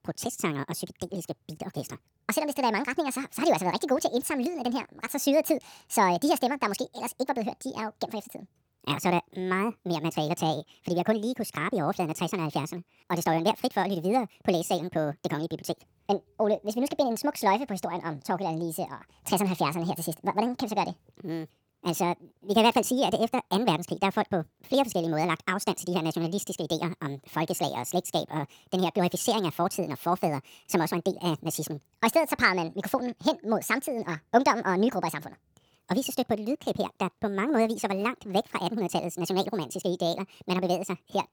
protestsanger og psykedeliske beatorkestre. Og selvom det strider i mange retninger, så, så, har de jo altså været rigtig gode til at indsamle lyden af den her ret så syrede tid. Så øh, de her stemmer, der måske ellers ikke var blevet hørt, de er jo gennem for eftertiden. Ja, så er der meget mere materiale at tage af, fordi vi har kun lige kunne skrabe i overfladen af 60'erne og 70'erne. Og det står jo enhver frit for at lytte videre på læsesalen på Det Kongelige Bibliotek. Men Ole, hvis vi nu skal binde en smuk sløjfe på historien om Torgild Annelise og 60'erne og 70'erne her til sidst. Hvordan kan vi så gøre det? Hmm. Altså, vi kan i hvert fald sige, at det efter 2. verdenskrig, der er folk på flere forskellige måder lagt afstand til de her nationalistiske idéer om folkeslag og slægtskab og den her glorificering af fortiden og forfædre, som også var en del af nazismen. Og i stedet så pegede man mikrofonen hen mod samtiden og ungdommen og nye grupper i samfundet. Og vi er så stødt på et lydklip her, der på mange måder viser, hvor langt væk fra 1800-tallets nationalromantiske idealer, man har bevæget sig her